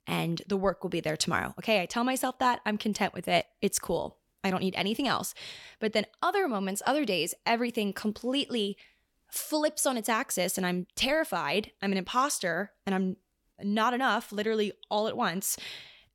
and the work will be there tomorrow. Okay, I tell myself that I'm content with it. It's cool. I don't need anything else. But then other moments, other days, everything completely flips on its axis and I'm terrified. I'm an imposter and I'm. Not enough, literally all at once.